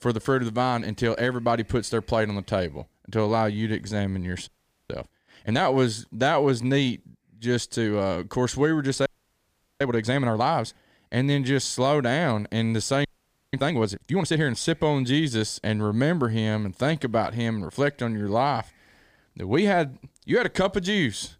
for the fruit of the vine until everybody puts their plate on the table, to allow you to examine yourself. And that was that was neat just to uh, of course we were just able to examine our lives and then just slow down and the same thing was if you want to sit here and sip on Jesus and remember him and think about him and reflect on your life that we had you had a cup of juice